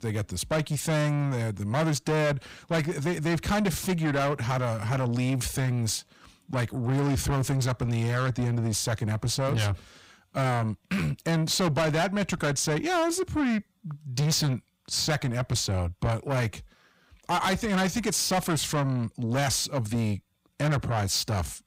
They got the spiky thing. The, the mother's dead. Like they they've kind of figured out how to how to leave things like really throw things up in the air at the end of these second episodes yeah um and so by that metric i'd say yeah it's a pretty decent second episode but like I, I think and i think it suffers from less of the enterprise stuff